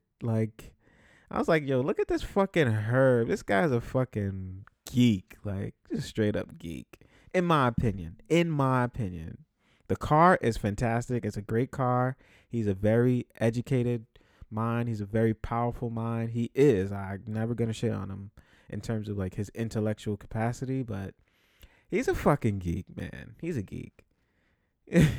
Like, I was like, yo, look at this fucking herb. This guy's a fucking geek. Like, just straight up geek. In my opinion, in my opinion, the car is fantastic. It's a great car. He's a very educated mind. He's a very powerful mind. He is. i never gonna shit on him in terms of like his intellectual capacity, but. He's a fucking geek, man. He's a geek.